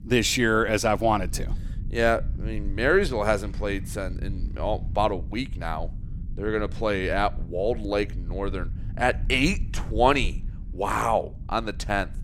this year as I've wanted to. Yeah, I mean Marysville hasn't played since in all, about a week now. They're gonna play at Wald Lake Northern at eight twenty. Wow, on the tenth.